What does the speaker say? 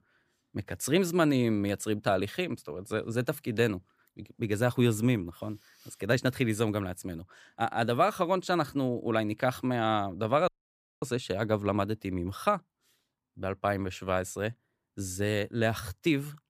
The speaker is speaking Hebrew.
מקצרים זמנים מייצרים תהליכים זאת אומרת זה זה תפקידנו בגלל זה אנחנו יוזמים נכון אז כדאי שנתחיל ליזום גם לעצמנו הדבר האחרון שאנחנו אולי ניקח מהדבר הזה שאגב למדתי ממך ב2017 זה להכתיב